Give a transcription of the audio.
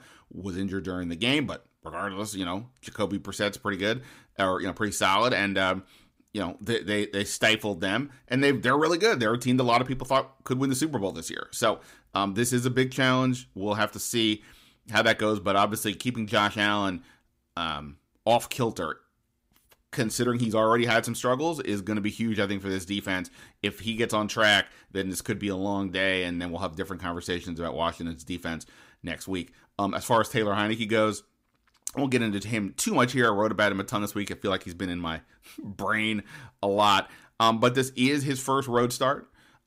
was injured during the game, but regardless, you know, Jacoby Brissett's pretty good or, you know, pretty solid. And um you know they, they they stifled them and they they're really good. They're a team that a lot of people thought could win the Super Bowl this year. So um, this is a big challenge. We'll have to see how that goes. But obviously keeping Josh Allen um, off kilter, considering he's already had some struggles, is going to be huge. I think for this defense, if he gets on track, then this could be a long day. And then we'll have different conversations about Washington's defense next week. Um, as far as Taylor Heineke goes won't get into him too much here. I wrote about him a ton this week. I feel like he's been in my brain a lot. Um, but this is his first road start.